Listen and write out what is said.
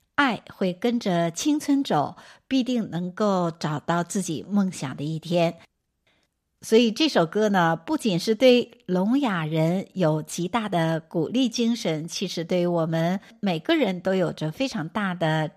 爱会跟着青春走，必定能够找到自己梦想的一天。所以这首歌呢，不仅是对聋哑人有极大的鼓励精神，其实对于我们每个人都有着非常大的